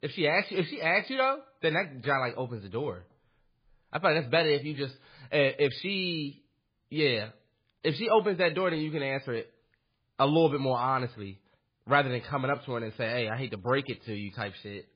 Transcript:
If she asks you, if she asks you though, then that guy like opens the door. I find like that's better if you just if she yeah, if she opens that door, then you can answer it a little bit more honestly, rather than coming up to her and say, "Hey, I hate to break it to you, type shit,"